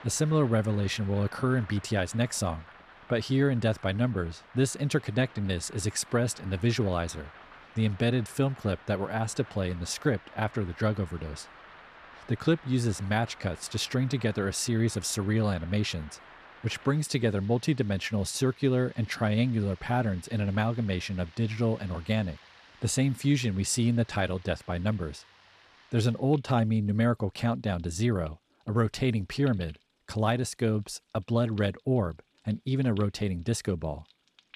A similar revelation will occur in BTI's next song, but here in Death by Numbers, this interconnectedness is expressed in the visualizer, the embedded film clip that we're asked to play in the script after the drug overdose the clip uses match cuts to string together a series of surreal animations, which brings together multidimensional circular and triangular patterns in an amalgamation of digital and organic, the same fusion we see in the title, death by numbers. there's an old-timey numerical countdown to zero, a rotating pyramid, kaleidoscopes, a blood-red orb, and even a rotating disco ball.